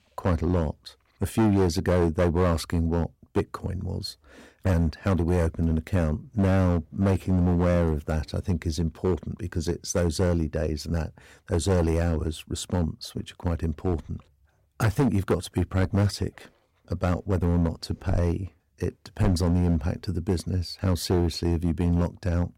quite a lot. A few years ago, they were asking what Bitcoin was. And how do we open an account? Now, making them aware of that, I think, is important because it's those early days and that, those early hours response which are quite important. I think you've got to be pragmatic about whether or not to pay. It depends on the impact of the business. How seriously have you been locked out?